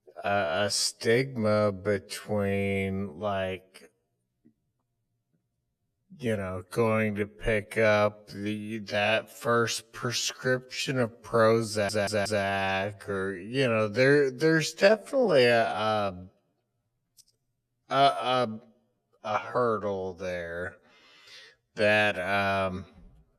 a, a stigma between like you know going to pick up the, that first prescription of Prozac or you know there there's definitely a a, a, a hurdle there that um,